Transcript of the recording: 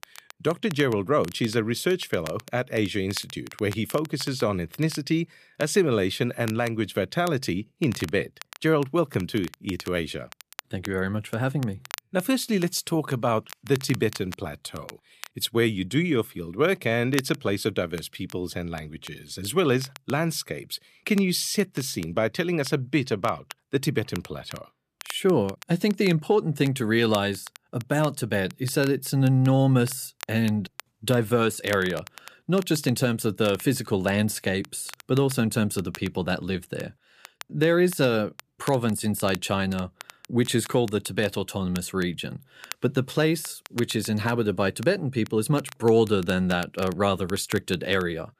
Dr. Gerald Roach is a research fellow at Asia Institute, where he focuses on ethnicity, assimilation, and language vitality in Tibet. Gerald, welcome to Ear to Asia. Thank you very much for having me. Now, firstly, let's talk about the Tibetan Plateau. It's where you do your fieldwork and it's a place of diverse peoples and languages, as well as landscapes. Can you set the scene by telling us a bit about the Tibetan Plateau? Sure. I think the important thing to realize about Tibet is that it's an enormous and diverse area, not just in terms of the physical landscapes, but also in terms of the people that live there. There is a province inside China which is called the tibet autonomous region but the place which is inhabited by tibetan people is much broader than that uh, rather restricted area